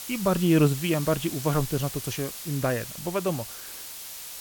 i bardziej je rozwijam, bardziej uważam też na to, co się im daje, bo wiadomo,